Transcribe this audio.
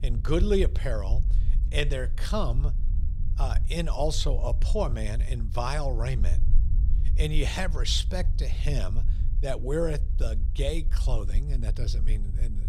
and goodly apparel, and there come uh, in also a poor man in vile raiment, and you have respect to him, that weareth the gay clothing, and that doesn't mean in the